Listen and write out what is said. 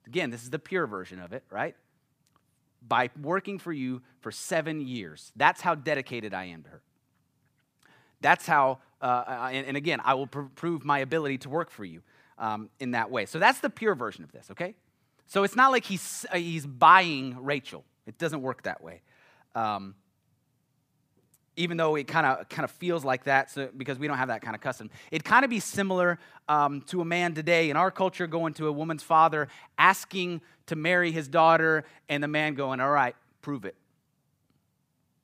again, this is the pure version of it, right? By working for you for seven years. That's how dedicated I am to her. That's how, uh, I, and, and again, I will pr- prove my ability to work for you um, in that way. So that's the pure version of this, okay? So it's not like he's, uh, he's buying Rachel, it doesn't work that way. Um, even though it kind of feels like that so, because we don't have that kind of custom it'd kind of be similar um, to a man today in our culture going to a woman's father asking to marry his daughter and the man going all right prove it